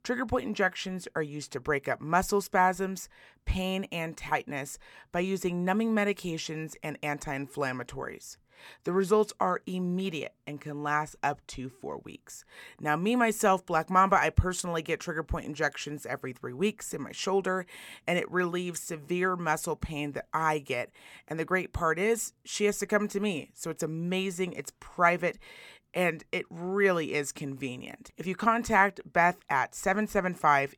Trigger point injections are used to break up muscle spasms, pain, and tightness by using numbing medications and anti-inflammatories. The results are immediate and can last up to four weeks. Now, me, myself, Black Mamba, I personally get trigger point injections every three weeks in my shoulder, and it relieves severe muscle pain that I get. And the great part is, she has to come to me. So it's amazing, it's private, and it really is convenient. If you contact Beth at